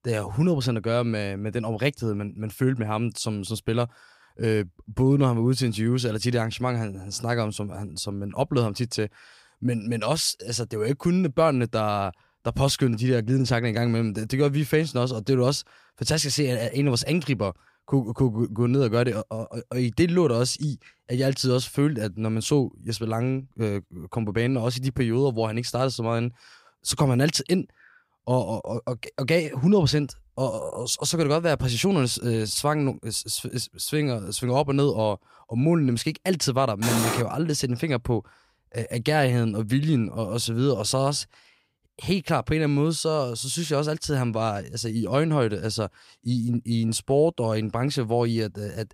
det er 100% at gøre med, med den omrigtighed, man, man, følte med ham som, som spiller. Øh, både når han var ude til interviews, eller til det arrangement, han, han snakker om, som, han, som man oplevede ham tit til. Men, men også, altså, det var jo ikke kun børnene, der, der påskyndte de der glidende i gang imellem. Det, det gør vi fansen også, og det er jo også fantastisk at se, at en af vores angriber kunne gå ned og gøre det, og, og, og i det lå der også i, at jeg altid også følte, at når man så Jesper Lange øh, komme på banen, og også i de perioder, hvor han ikke startede så meget ind, så kom han altid ind, og, og, og, og, og gav 100%, og, og, og, og så kan det godt være, at præcisionerne øh, svang no- s- s- svinger, svinger op og ned, og, og målene måske ikke altid var der, men man kan jo aldrig sætte en finger på, øh, agerigheden og viljen osv., og, og, og så også, helt klart, på en eller anden måde, så, så synes jeg også altid, at han var altså, i øjenhøjde, altså i, i, i en sport og i en branche, hvor i at, at,